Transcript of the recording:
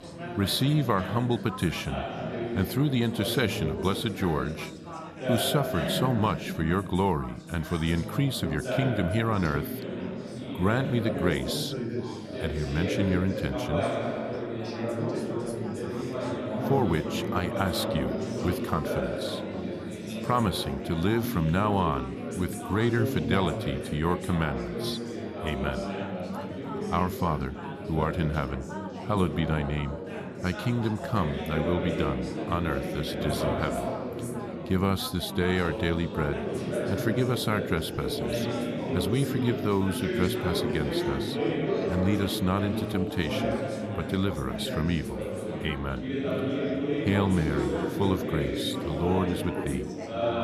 Receive our humble petition, and through the intercession of Blessed George, who suffered so much for your glory and for the increase of your kingdom here on earth, grant me the grace, and here mention your intention. For which I ask you, with confidence, promising to live from now on with greater fidelity to your commandments. Amen. Our Father, who art in heaven, hallowed be thy name. Thy kingdom come, thy will be done, on earth as it is in heaven. Give us this day our daily bread, and forgive us our trespasses, as we forgive those who trespass against us. And lead us not into temptation, but deliver us from evil. Amen. Hail Mary, full of grace, the Lord is with thee.